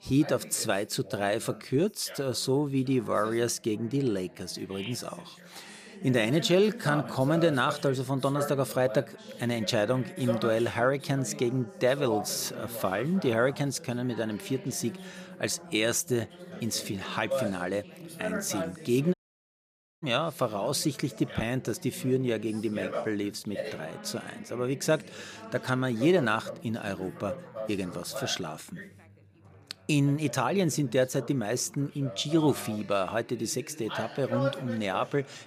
Heat auf 2 zu 3 verkürzt, so wie die Warriors gegen die Lakers übrigens auch. In der NHL kann kommende Nacht, also von Donnerstag auf Freitag, eine Entscheidung im Duell Hurricanes gegen Devils fallen. Die Hurricanes können mit einem vierten Sieg als erste ins Halbfinale einzielen. Gegner ja, voraussichtlich die Panthers. Die führen ja gegen die Maple Leafs mit 3 zu 1. Aber wie gesagt, da kann man jede Nacht in Europa irgendwas verschlafen. In Italien sind derzeit die meisten im Giro-Fieber. Heute die sechste Etappe rund um Neapel